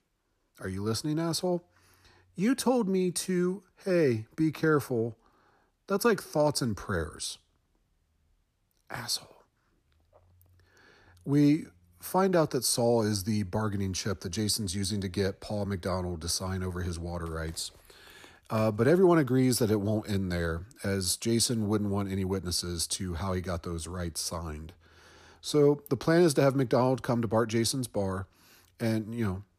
are you listening, asshole? You told me to, hey, be careful. That's like thoughts and prayers. Asshole. We find out that Saul is the bargaining chip that Jason's using to get Paul McDonald to sign over his water rights. Uh, but everyone agrees that it won't end there, as Jason wouldn't want any witnesses to how he got those rights signed. So the plan is to have McDonald come to Bart Jason's bar and, you know,